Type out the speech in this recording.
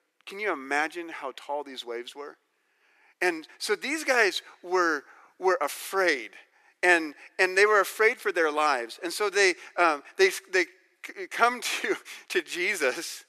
Can you imagine how tall these waves were? And so these guys were, were afraid, and, and they were afraid for their lives. And so they, um, they, they come to, to Jesus,